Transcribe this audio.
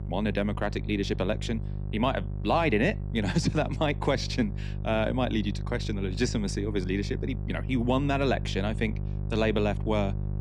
won a Democratic leadership election. He might have lied in it, you know, so that might question, uh, it might lead you to question the legitimacy of his leadership, but he, you know, he won that election. I think the Labour left were